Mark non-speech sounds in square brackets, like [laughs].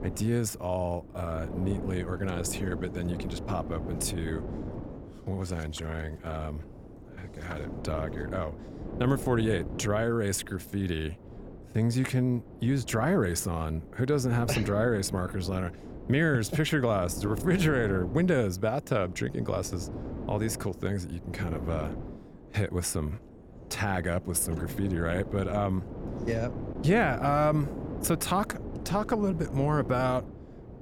ideas all uh, neatly organized here. But then you can just pop open to what was I enjoying? Um, I, I had it dog-eared. Oh, number forty-eight. Dry erase graffiti. Things you can use dry erase on. Who doesn't have some dry erase [laughs] markers? Ladder, [it]? mirrors, picture [laughs] glass, the refrigerator, windows, bathtub, drinking glasses. All these cool things that you can kind of uh, hit with some tag up with some graffiti, right? But um yeah, yeah. Um, so talk talk a little bit more about